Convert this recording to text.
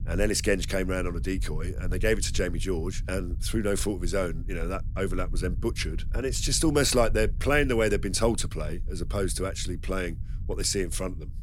And Ellis Genge came around on a decoy and they gave it to Jamie George and through no fault of his own, you know, that overlap was then butchered. And it's just almost like they're playing the way they've been told to play as opposed to actually playing what they see in front of them.